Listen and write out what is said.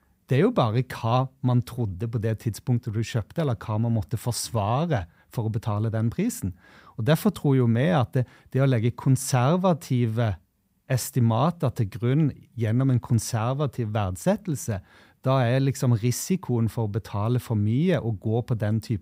Det er jo bare hva man trodde på det tidspunktet du kjøpte, eller hva man måtte forsvare for å betale den prisen. Og Derfor tror jo vi at det, det å legge konservative estimater til grunn gjennom en konservativ verdsettelse Da er liksom risikoen for å betale for mye og gå på den